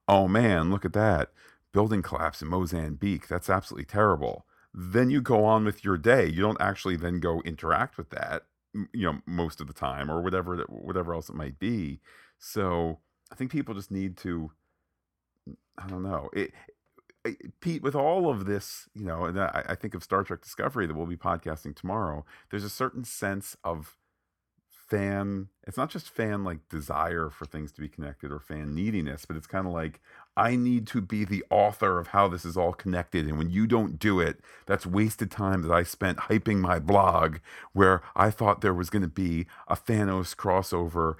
oh man look at that building collapse in mozambique that's absolutely terrible then you go on with your day you don't actually then go interact with that you know most of the time or whatever that whatever else it might be so i think people just need to i don't know it Pete, with all of this, you know, and I, I think of Star Trek Discovery that we'll be podcasting tomorrow, there's a certain sense of fan it's not just fan like desire for things to be connected or fan neediness but it's kind of like i need to be the author of how this is all connected and when you don't do it that's wasted time that i spent hyping my blog where i thought there was going to be a thanos crossover